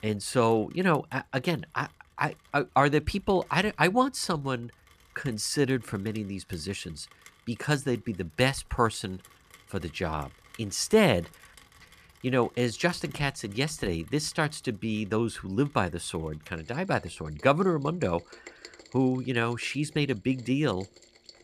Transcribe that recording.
And so, you know, again, I, I, I are there people I. Don't, I want someone considered for many of these positions because they'd be the best person for the job. Instead. You know, as Justin Kat said yesterday, this starts to be those who live by the sword kind of die by the sword. Governor Mundo, who, you know, she's made a big deal